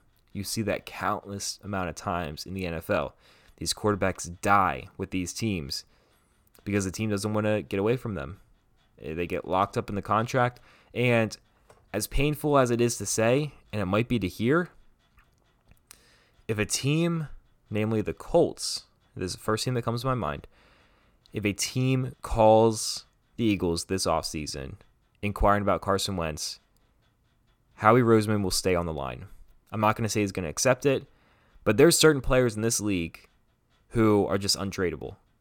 You see that countless amount of times in the NFL. These quarterbacks die with these teams because the team doesn't want to get away from them. They get locked up in the contract and as painful as it is to say and it might be to hear, if a team, namely the Colts, this is the first team that comes to my mind, if a team calls the Eagles this offseason inquiring about Carson Wentz, Howie Roseman will stay on the line. I'm not going to say he's going to accept it, but there's certain players in this league who are just untradeable.